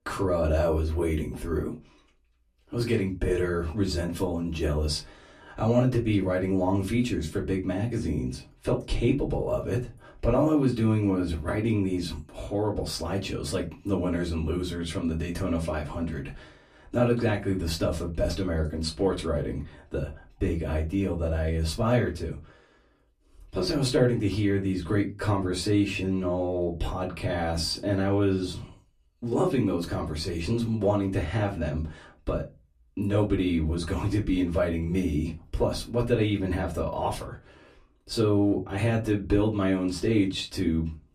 crud I was wading through. I was getting bitter, resentful, and jealous. I wanted to be writing long features for big magazines, felt capable of it, but all I was doing was writing these horrible slideshows like the winners and losers from the Daytona 500. Not exactly the stuff of best American sports writing, the big ideal that I aspire to. Plus, I was starting to hear these great conversational podcasts, and I was loving those conversations, wanting to have them. Nobody was going to be inviting me. Plus, what did I even have to offer? So I had to build my own stage to